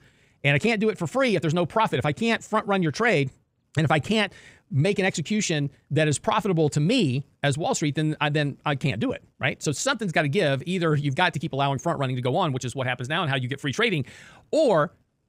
and i can't do it for free if there's no profit if i can't front run your trade and if i can't make an execution that is profitable to me as Wall Street, then I then I can't do it. Right. So something's gotta give. Either you've got to keep allowing front running to go on, which is what happens now and how you get free trading, or